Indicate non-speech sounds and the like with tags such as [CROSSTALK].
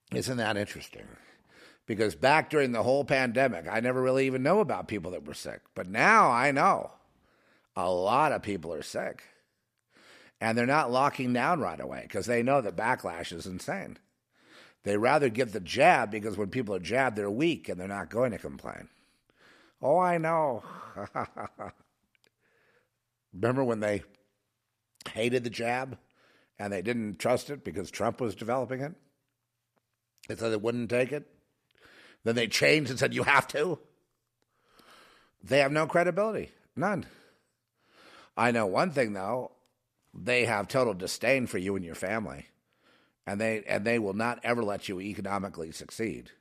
Isn't that interesting? Because back during the whole pandemic, I never really even know about people that were sick. But now I know. A lot of people are sick. And they're not locking down right away because they know the backlash is insane. They rather give the jab because when people are jabbed, they're weak and they're not going to complain. Oh, I know. [LAUGHS] Remember when they hated the jab and they didn't trust it because Trump was developing it? They so said they wouldn't take it. Then they changed and said you have to. They have no credibility, none. I know one thing though: they have total disdain for you and your family, and they and they will not ever let you economically succeed.